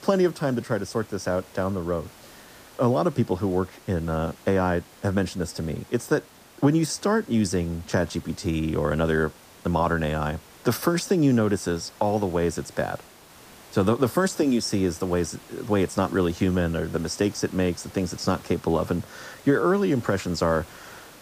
plenty of time to try to sort this out down the road. A lot of people who work in uh, AI have mentioned this to me. It's that when you start using ChatGPT or another the modern AI, the first thing you notice is all the ways it's bad. So the, the first thing you see is the ways the way it's not really human, or the mistakes it makes, the things it's not capable of, and your early impressions are,